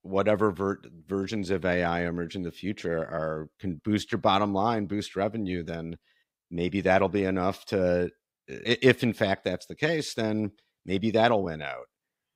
whatever ver- versions of ai emerge in the future are can boost your bottom line boost revenue then maybe that'll be enough to if in fact that's the case then maybe that'll win out